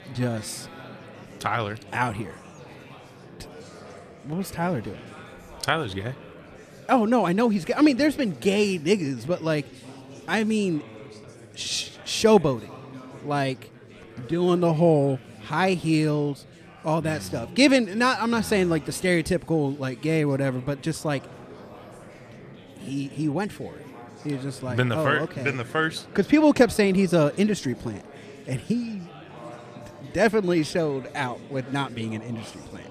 just Tyler out here. What was Tyler doing? Tyler's gay. Oh no, I know he's gay. I mean, there's been gay niggas, but like, I mean, sh- showboating, like doing the whole high heels, all that mm. stuff. Given not, I'm not saying like the stereotypical like gay whatever, but just like. He, he went for it. He was just like, been the oh, fir- okay. Been the first. Because people kept saying he's an industry plant. And he d- definitely showed out with not being an industry